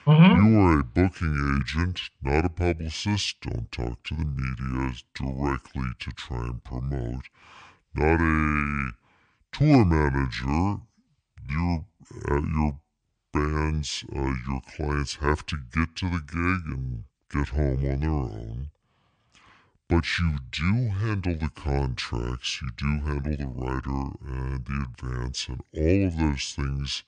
You are a booking agent, not a publicist. Don't talk to the media directly to try and promote. Not a tour manager. Your your bands, uh, your clients have to get to the gig and get home on their own. But you do handle the contracts. You do handle the writer and the advance and all of those things